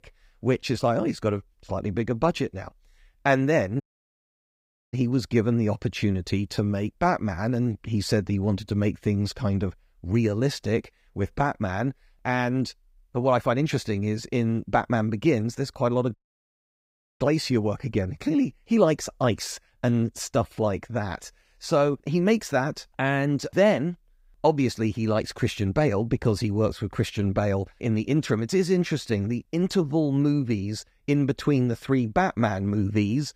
which is like, oh, he's got a slightly bigger budget now. And then he was given the opportunity to make Batman. And he said that he wanted to make things kind of realistic with Batman. And. But what I find interesting is in Batman Begins, there's quite a lot of glacier work again. Clearly, he likes ice and stuff like that. So he makes that. And then, obviously, he likes Christian Bale because he works with Christian Bale in the interim. It is interesting the interval movies in between the three Batman movies,